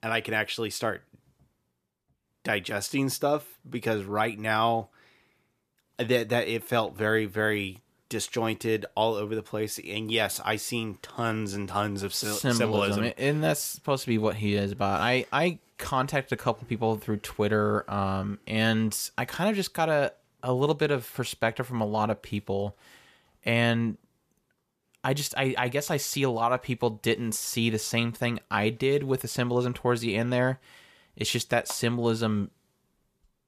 and i can actually start digesting stuff because right now th- that it felt very very disjointed all over the place and yes i seen tons and tons of sim- symbolism. symbolism and that's supposed to be what he is about i i contacted a couple people through twitter um, and i kind of just got a, a little bit of perspective from a lot of people and i just I, I guess i see a lot of people didn't see the same thing i did with the symbolism towards the end there it's just that symbolism